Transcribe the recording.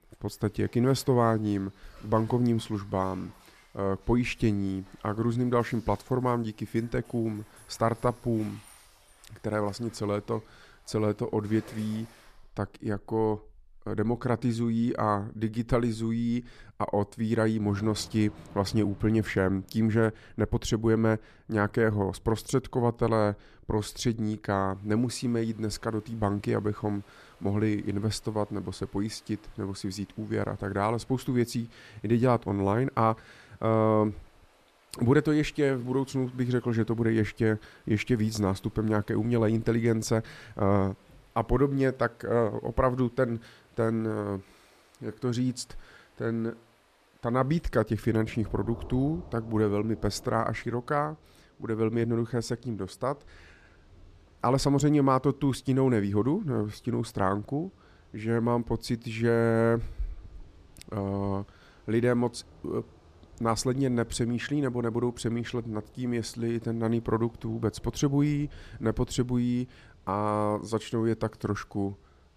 v podstatě k investováním, k bankovním službám, k pojištění a k různým dalším platformám díky fintechům, startupům, které vlastně celé to, celé to odvětví tak jako Demokratizují a digitalizují a otvírají možnosti vlastně úplně všem. Tím, že nepotřebujeme nějakého zprostředkovatele, prostředníka, nemusíme jít dneska do té banky, abychom mohli investovat nebo se pojistit nebo si vzít úvěr a tak dále. Spoustu věcí jde dělat online. A uh, bude to ještě v budoucnu, bych řekl, že to bude ještě, ještě víc s nástupem nějaké umělé inteligence. Uh, a podobně, tak uh, opravdu ten, ten uh, jak to říct, ten, ta nabídka těch finančních produktů tak bude velmi pestrá a široká, bude velmi jednoduché se k ním dostat, ale samozřejmě má to tu stínou nevýhodu, stínou stránku, že mám pocit, že uh, lidé moc uh, následně nepřemýšlí nebo nebudou přemýšlet nad tím, jestli ten daný produkt vůbec potřebují, nepotřebují a začnou je tak trošku